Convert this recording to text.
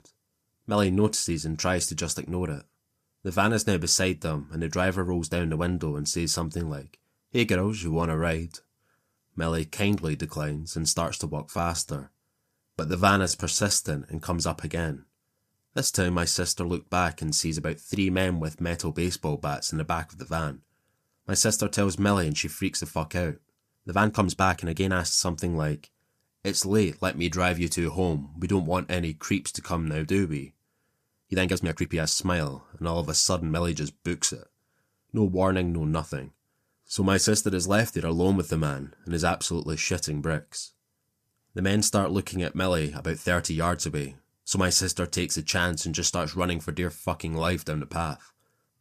Millie notices and tries to just ignore it. The van is now beside them and the driver rolls down the window and says something like, Hey girls, you want to ride? Millie kindly declines and starts to walk faster. But the van is persistent and comes up again. This time my sister looks back and sees about three men with metal baseball bats in the back of the van. My sister tells Millie and she freaks the fuck out. The van comes back and again asks something like, It's late, let me drive you to home. We don't want any creeps to come now, do we? He then gives me a creepy ass smile and all of a sudden Millie just books it. No warning, no nothing. So, my sister is left there alone with the man and is absolutely shitting bricks. The men start looking at Millie about 30 yards away, so my sister takes a chance and just starts running for dear fucking life down the path.